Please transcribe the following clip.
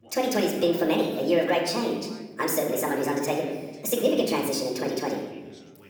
2020's been for many a year of great change. I'm certainly someone who's undertaken a significant transition in 2020.